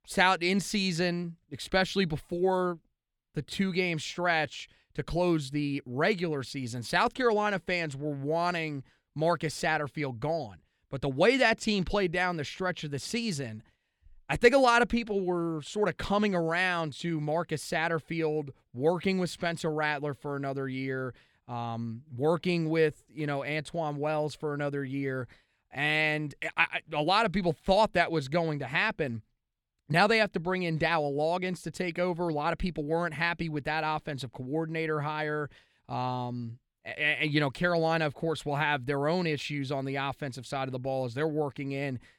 South in season, especially before the two game stretch to close the regular season, South Carolina fans were wanting Marcus Satterfield gone, but the way that team played down the stretch of the season, I think a lot of people were sort of coming around to Marcus Satterfield working with Spencer Rattler for another year, um, working with you know Antoine Wells for another year, and I, a lot of people thought that was going to happen. Now they have to bring in Dowell Loggins to take over. A lot of people weren't happy with that offensive coordinator hire. Um, And, and, you know, Carolina, of course, will have their own issues on the offensive side of the ball as they're working in